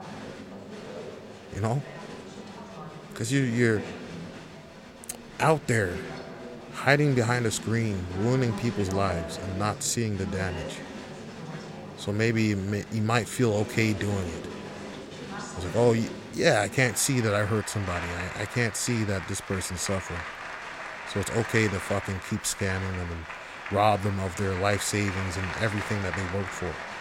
You know? Because you're, you're out there hiding behind a screen, ruining people's lives and not seeing the damage. So maybe you might feel okay doing it. It's like, oh yeah, I can't see that I hurt somebody. I, I can't see that this person's suffering. So it's okay to fucking keep scamming them and rob them of their life savings and everything that they worked for.